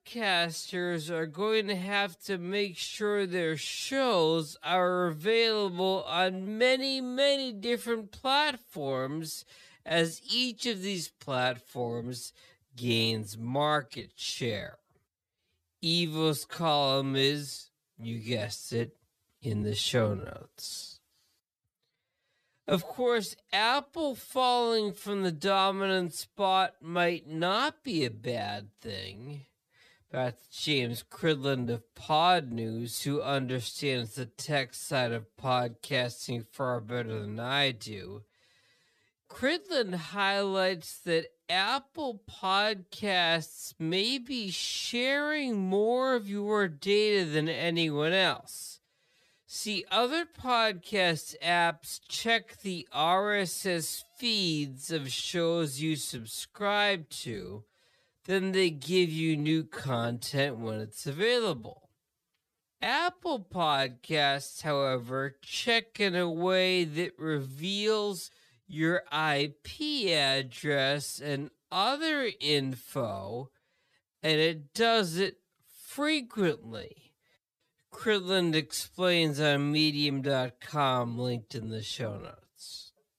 are going to have to make sure their shows are available on many many different platforms as each of these platforms gains market share evo's column is you guessed it in the show notes of course apple falling from the dominant spot might not be a bad thing that's james cridland of podnews who understands the tech side of podcasting far better than i do cridland highlights that apple podcasts may be sharing more of your data than anyone else see other podcast apps check the rss feeds of shows you subscribe to then they give you new content when it's available apple podcasts however check in a way that reveals your ip address and other info and it does it frequently Crittland explains on medium.com, linked in the show notes.